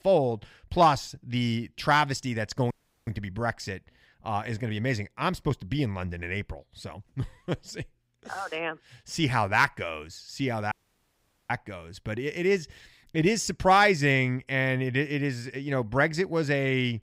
fold. Plus, the travesty that's going to be Brexit. Uh, is going to be amazing i'm supposed to be in london in april so let's see oh damn see how that goes see how that goes but it, it is it is surprising and it it is you know brexit was a